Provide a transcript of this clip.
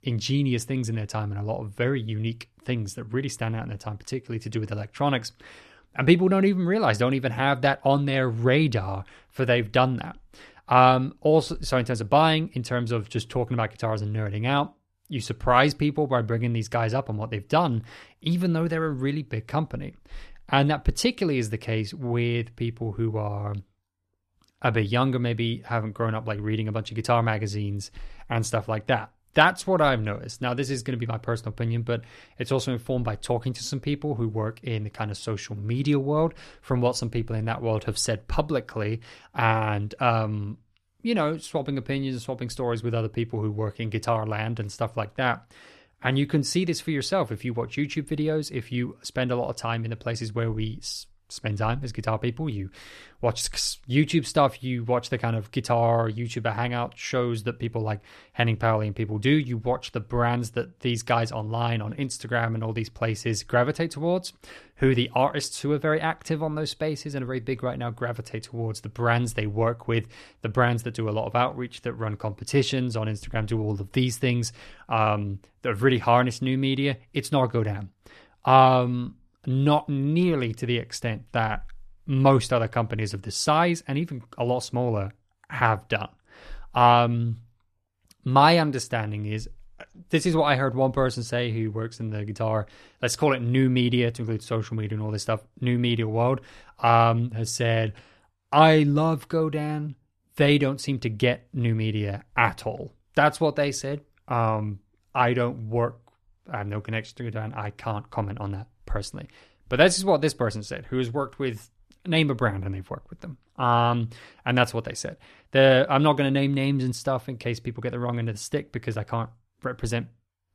ingenious things in their time and a lot of very unique things that really stand out in their time particularly to do with electronics and people don't even realize don't even have that on their radar for they've done that um also so in terms of buying in terms of just talking about guitars and nerding out you surprise people by bringing these guys up on what they've done, even though they're a really big company. And that particularly is the case with people who are a bit younger, maybe haven't grown up like reading a bunch of guitar magazines and stuff like that. That's what I've noticed. Now, this is going to be my personal opinion, but it's also informed by talking to some people who work in the kind of social media world, from what some people in that world have said publicly. And, um, you know, swapping opinions and swapping stories with other people who work in guitar land and stuff like that. And you can see this for yourself if you watch YouTube videos, if you spend a lot of time in the places where we. Spend time as guitar people. You watch YouTube stuff. You watch the kind of guitar YouTuber hangout shows that people like Henning Powerly and people do. You watch the brands that these guys online on Instagram and all these places gravitate towards. Who the artists who are very active on those spaces and are very big right now gravitate towards. The brands they work with, the brands that do a lot of outreach, that run competitions on Instagram, do all of these things um, that have really harnessed new media. It's not a go down. Um, not nearly to the extent that most other companies of this size and even a lot smaller have done. Um, my understanding is this is what I heard one person say who works in the guitar, let's call it new media to include social media and all this stuff, new media world, um, has said, I love Godan. They don't seem to get new media at all. That's what they said. Um, I don't work, I have no connection to Godan. I can't comment on that. Personally, but this is what this person said who has worked with name a brand and they've worked with them. Um, and that's what they said. The I'm not going to name names and stuff in case people get the wrong end of the stick because I can't represent